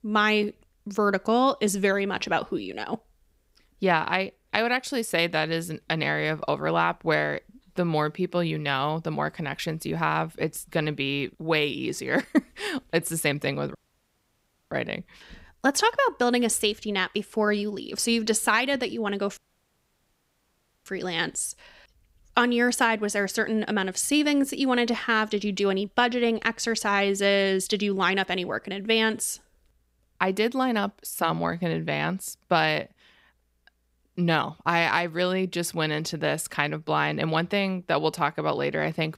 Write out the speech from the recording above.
my vertical is very much about who you know. Yeah, I I would actually say that is an, an area of overlap where the more people you know, the more connections you have, it's going to be way easier. it's the same thing with writing. Let's talk about building a safety net before you leave. So, you've decided that you want to go freelance. On your side, was there a certain amount of savings that you wanted to have? Did you do any budgeting exercises? Did you line up any work in advance? I did line up some work in advance, but. No, I I really just went into this kind of blind. And one thing that we'll talk about later, I think,